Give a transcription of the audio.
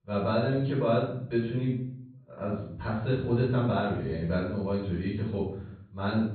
و بعدم اینکه باید بتونی از پس خودت هم بر بیا. یعنی بعضی موقع اینطوریه که خب من